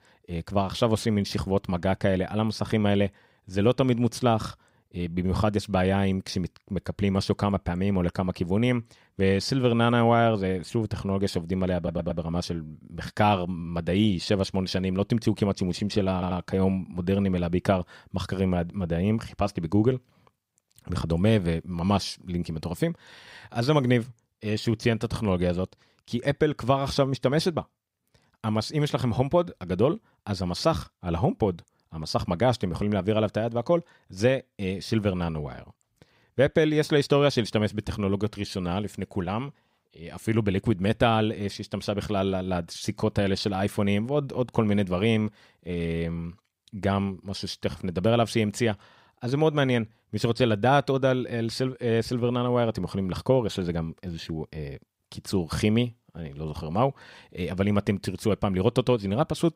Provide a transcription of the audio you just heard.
כבר עכשיו עושים מין שכבות מגע כאלה על המשכים האלה. זה לא תמיד מוצלח במיוחד יש בעיה אם כשמקפלים משהו כמה פעמים או לכמה כיוונים וסילבר נאנה ווייר זה שוב טכנולוגיה שעובדים עליה ברמה של מחקר מדעי 7-8 שנים לא תמצאו כמעט שימושים שלה כיום מודרניים, אלא בעיקר מחקרים מדעיים חיפשתי בגוגל. וכדומה וממש לינקים מטורפים. אז זה מגניב שהוא ציין את הטכנולוגיה הזאת כי אפל כבר עכשיו משתמשת בה. המס, אם יש לכם הומפוד הגדול אז המסך על הומפוד. המסך מגע שאתם יכולים להעביר עליו את היד והכל זה סילבר ננו וייר. ואפל יש לה היסטוריה של להשתמש בטכנולוגיות ראשונה לפני כולם אפילו בליקוויד מטא שהשתמשה בכלל לסיקות האלה של האייפונים ועוד עוד כל מיני דברים גם משהו שתכף נדבר עליו שהיא המציאה. אז זה מאוד מעניין מי שרוצה לדעת עוד על סילבר ננו וייר אתם יכולים לחקור יש לזה גם איזשהו uh, קיצור כימי. אני לא זוכר מהו, אבל אם אתם תרצו אי פעם לראות אותו, זה נראה פשוט